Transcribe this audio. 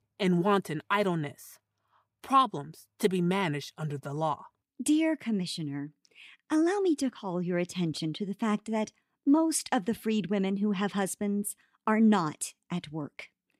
and wanton idleness, problems to be managed under the law. Dear Commissioner, allow me to call your attention to the fact that most of the freed women who have husbands are not at work